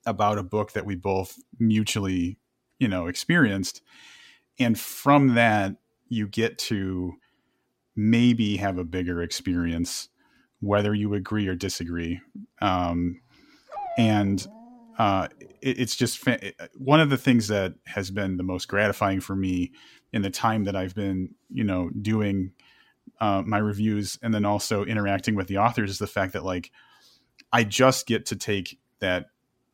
About a book that we both mutually, you know, experienced. And from that, you get to maybe have a bigger experience, whether you agree or disagree. Um, and uh it, it's just fa- one of the things that has been the most gratifying for me in the time that I've been, you know, doing uh, my reviews and then also interacting with the authors is the fact that, like, I just get to take that